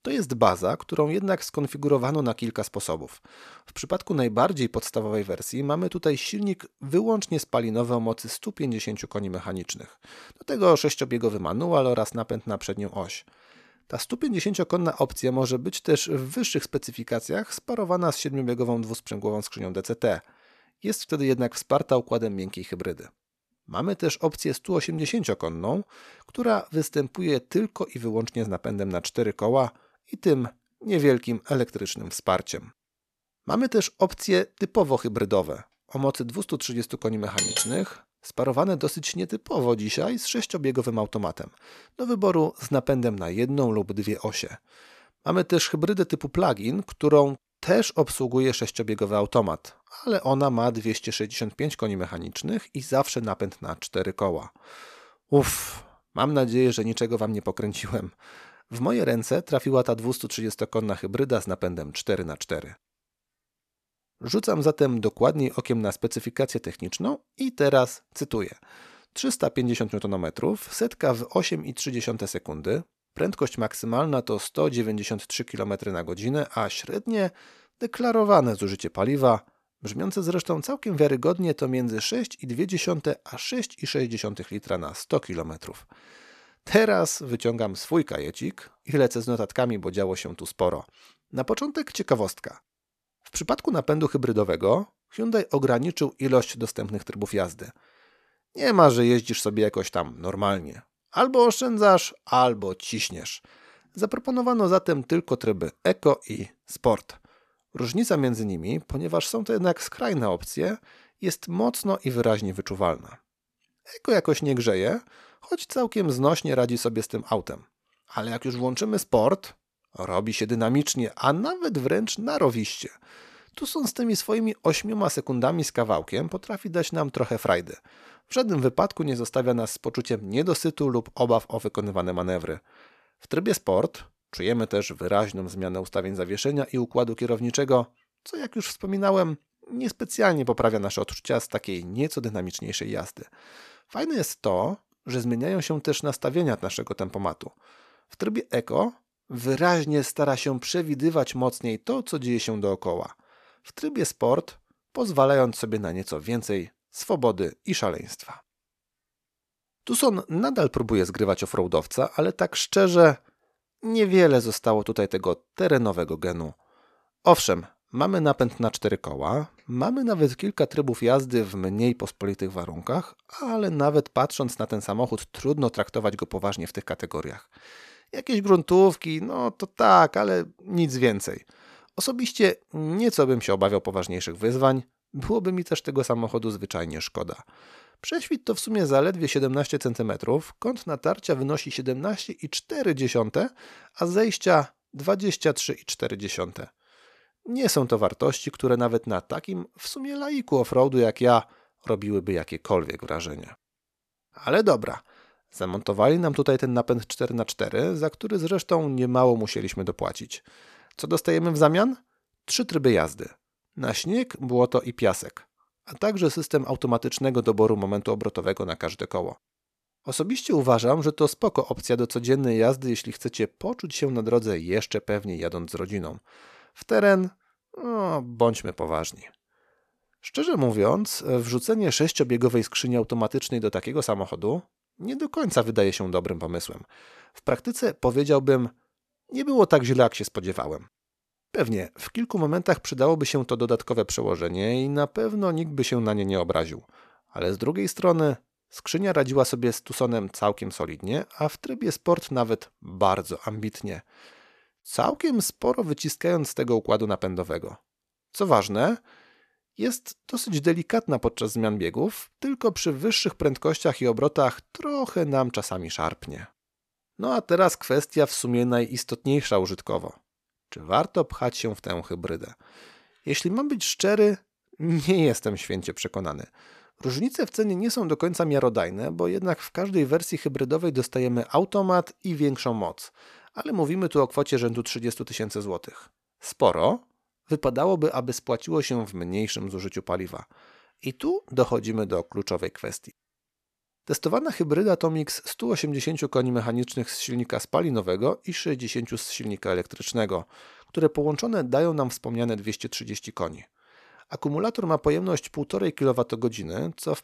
To jest baza, którą jednak skonfigurowano na kilka sposobów. W przypadku najbardziej podstawowej wersji mamy tutaj silnik wyłącznie spalinowy o mocy 150 koni mechanicznych. Do tego sześciobiegowy manual oraz napęd na przednią oś. Ta 150-konna opcja może być też w wyższych specyfikacjach sparowana z siedmiobiegową dwusprzęgłową skrzynią DCT. Jest wtedy jednak wsparta układem miękkiej hybrydy. Mamy też opcję 180-konną, która występuje tylko i wyłącznie z napędem na cztery koła. I tym niewielkim elektrycznym wsparciem. Mamy też opcje typowo hybrydowe o mocy 230 koni mechanicznych. Sparowane dosyć nietypowo dzisiaj z sześciobiegowym automatem. Do wyboru z napędem na jedną lub dwie osie. Mamy też hybrydę typu plugin, którą też obsługuje sześciobiegowy automat, ale ona ma 265 koni mechanicznych i zawsze napęd na cztery koła. Uff, mam nadzieję, że niczego wam nie pokręciłem. W moje ręce trafiła ta 230-konna hybryda z napędem 4x4. Rzucam zatem dokładniej okiem na specyfikację techniczną i teraz cytuję: 350 Nm, setka w 8,3 Sekundy, prędkość maksymalna to 193 km na godzinę, a średnie, deklarowane zużycie paliwa, brzmiące zresztą całkiem wiarygodnie, to między 6,2 a 6,6 litra na 100 km. Teraz wyciągam swój kajecik i lecę z notatkami, bo działo się tu sporo. Na początek ciekawostka. W przypadku napędu hybrydowego, Hyundai ograniczył ilość dostępnych trybów jazdy. Nie ma, że jeździsz sobie jakoś tam normalnie. Albo oszczędzasz, albo ciśniesz. Zaproponowano zatem tylko tryby eko i sport. Różnica między nimi, ponieważ są to jednak skrajne opcje, jest mocno i wyraźnie wyczuwalna. Eko jakoś nie grzeje, choć całkiem znośnie radzi sobie z tym autem. Ale jak już włączymy sport, robi się dynamicznie, a nawet wręcz narowiście. Tu są z tymi swoimi ośmioma sekundami z kawałkiem potrafi dać nam trochę frajdy. W żadnym wypadku nie zostawia nas z poczuciem niedosytu lub obaw o wykonywane manewry. W trybie sport czujemy też wyraźną zmianę ustawień zawieszenia i układu kierowniczego, co jak już wspominałem, niespecjalnie poprawia nasze odczucia z takiej nieco dynamiczniejszej jazdy. Fajne jest to, że zmieniają się też nastawienia naszego tempomatu. W trybie eko wyraźnie stara się przewidywać mocniej to, co dzieje się dookoła, w trybie sport pozwalając sobie na nieco więcej swobody i szaleństwa. Tusson nadal próbuje zgrywać ofraudowca, ale tak szczerze, niewiele zostało tutaj tego terenowego genu. Owszem, Mamy napęd na cztery koła. Mamy nawet kilka trybów jazdy w mniej pospolitych warunkach, ale nawet patrząc na ten samochód, trudno traktować go poważnie w tych kategoriach. Jakieś gruntówki, no to tak, ale nic więcej. Osobiście nieco bym się obawiał poważniejszych wyzwań. Byłoby mi też tego samochodu zwyczajnie szkoda. Prześwit to w sumie zaledwie 17 cm, kąt natarcia wynosi 17,4, a zejścia 23,4. Nie są to wartości, które nawet na takim w sumie laiku offroadu jak ja robiłyby jakiekolwiek wrażenie. Ale dobra, zamontowali nam tutaj ten napęd 4x4, za który zresztą niemało musieliśmy dopłacić. Co dostajemy w zamian? Trzy tryby jazdy. Na śnieg, błoto i piasek. A także system automatycznego doboru momentu obrotowego na każde koło. Osobiście uważam, że to spoko opcja do codziennej jazdy, jeśli chcecie poczuć się na drodze jeszcze pewniej jadąc z rodziną. W teren? No, bądźmy poważni. Szczerze mówiąc, wrzucenie sześciobiegowej skrzyni automatycznej do takiego samochodu nie do końca wydaje się dobrym pomysłem. W praktyce powiedziałbym, nie było tak źle jak się spodziewałem. Pewnie w kilku momentach przydałoby się to dodatkowe przełożenie i na pewno nikt by się na nie nie obraził. Ale z drugiej strony skrzynia radziła sobie z Tucsonem całkiem solidnie, a w trybie sport nawet bardzo ambitnie. Całkiem sporo wyciskając z tego układu napędowego. Co ważne, jest dosyć delikatna podczas zmian biegów, tylko przy wyższych prędkościach i obrotach trochę nam czasami szarpnie. No a teraz kwestia w sumie najistotniejsza użytkowo. Czy warto pchać się w tę hybrydę? Jeśli mam być szczery, nie jestem święcie przekonany. Różnice w cenie nie są do końca miarodajne, bo jednak w każdej wersji hybrydowej dostajemy automat i większą moc. Ale mówimy tu o kwocie rzędu 30 tysięcy zł. Sporo. Wypadałoby, aby spłaciło się w mniejszym zużyciu paliwa. I tu dochodzimy do kluczowej kwestii. Testowana hybryda to mix 180 koni mechanicznych z silnika spalinowego i 60 KM z silnika elektrycznego, które połączone dają nam wspomniane 230 koni. Akumulator ma pojemność 1,5 kWh, co w